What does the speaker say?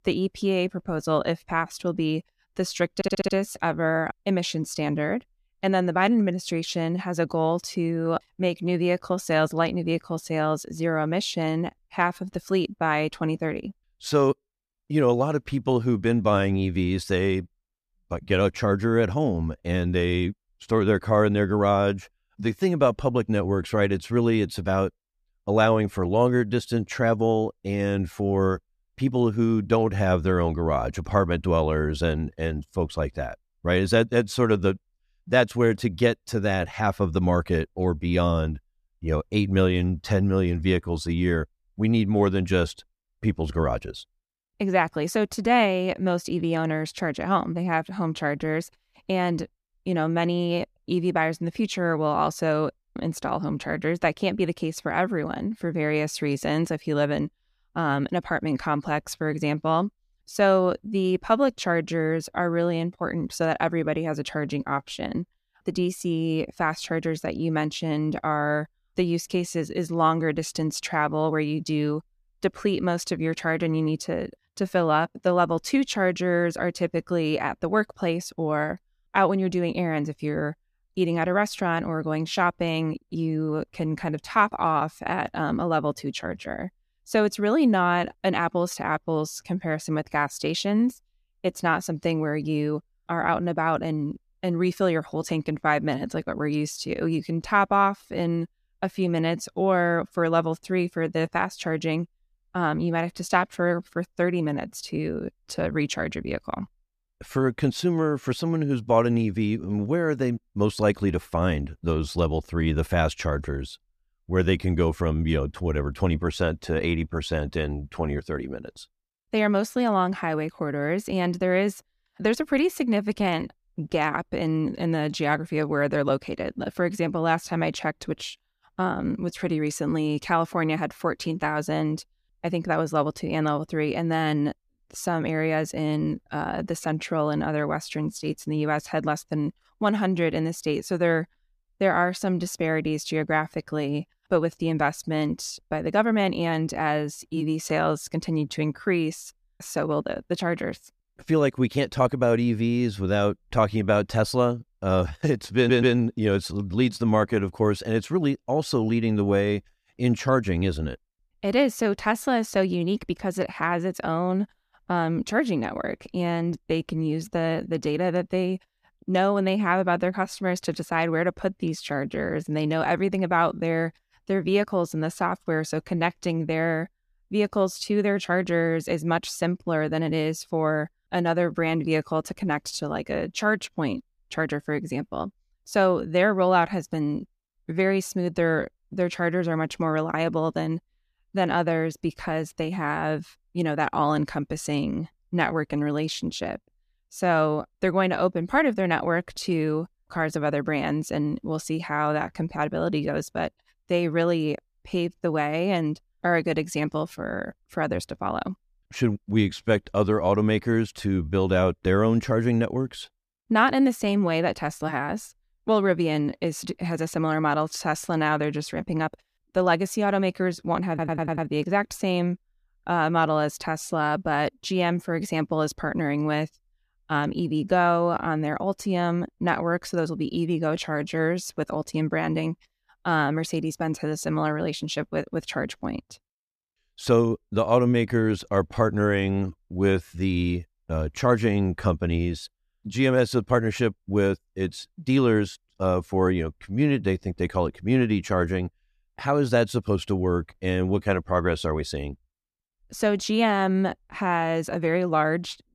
the EPA proposal, if passed, will be the strictest ever emission standard and then the biden administration has a goal to make new vehicle sales light new vehicle sales zero emission half of the fleet by 2030 so you know a lot of people who've been buying evs they get a charger at home and they store their car in their garage the thing about public networks right it's really it's about allowing for longer distance travel and for people who don't have their own garage apartment dwellers and and folks like that right is that that sort of the that's where to get to that half of the market or beyond, you know, 8 million, 10 million vehicles a year, we need more than just people's garages. Exactly. So, today, most EV owners charge at home, they have home chargers. And, you know, many EV buyers in the future will also install home chargers. That can't be the case for everyone for various reasons. So if you live in um, an apartment complex, for example, so the public chargers are really important so that everybody has a charging option the dc fast chargers that you mentioned are the use cases is, is longer distance travel where you do deplete most of your charge and you need to, to fill up the level two chargers are typically at the workplace or out when you're doing errands if you're eating at a restaurant or going shopping you can kind of top off at um, a level two charger so, it's really not an apples to apples comparison with gas stations. It's not something where you are out and about and, and refill your whole tank in five minutes like what we're used to. You can top off in a few minutes, or for level three, for the fast charging, um, you might have to stop for, for 30 minutes to, to recharge your vehicle. For a consumer, for someone who's bought an EV, where are they most likely to find those level three, the fast chargers? Where they can go from, you know, to whatever 20% to 80% in 20 or 30 minutes. They are mostly along highway corridors. And there is, there's a pretty significant gap in, in the geography of where they're located. For example, last time I checked, which um, was pretty recently, California had 14,000. I think that was level two and level three. And then some areas in uh, the central and other western states in the US had less than 100 in the state. So they're, there are some disparities geographically but with the investment by the government and as ev sales continue to increase so will the, the chargers i feel like we can't talk about evs without talking about tesla uh, it's been you know it's leads the market of course and it's really also leading the way in charging isn't it it is so tesla is so unique because it has its own um, charging network and they can use the, the data that they know when they have about their customers to decide where to put these chargers and they know everything about their their vehicles and the software so connecting their vehicles to their chargers is much simpler than it is for another brand vehicle to connect to like a charge point charger for example so their rollout has been very smooth their their chargers are much more reliable than than others because they have you know that all-encompassing network and relationship so they're going to open part of their network to cars of other brands and we'll see how that compatibility goes but they really paved the way and are a good example for, for others to follow. should we expect other automakers to build out their own charging networks. not in the same way that tesla has well rivian is, has a similar model to tesla now they're just ramping up the legacy automakers won't have the exact same uh, model as tesla but gm for example is partnering with. Um, EVgo on their Ultium network. So those will be EVgo chargers with Ultium branding. Uh, Mercedes-Benz has a similar relationship with with ChargePoint. So the automakers are partnering with the uh, charging companies. GMS has a partnership with its dealers uh, for, you know, community, they think they call it community charging. How is that supposed to work and what kind of progress are we seeing? so gm has a very large